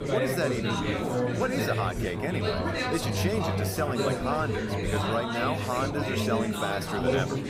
What does that even mean? What is a hotcake anyway? They should change it to selling like Hondas because right now Hondas are selling faster than ever.